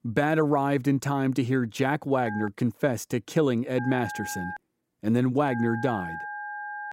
Bat arrived in time to hear Jack Wagner confess to killing Ed Masterson, and then Wagner died.